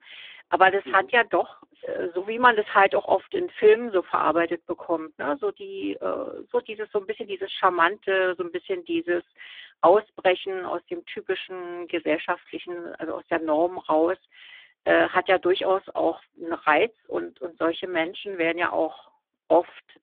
Aber das Mhm. hat ja doch, so wie man das halt auch oft in Filmen so verarbeitet bekommt, ne. So die, so dieses, so ein bisschen dieses Charmante, so ein bisschen dieses Ausbrechen aus dem typischen gesellschaftlichen, also aus der Norm raus, hat ja durchaus auch einen Reiz und, und solche Menschen werden ja auch oft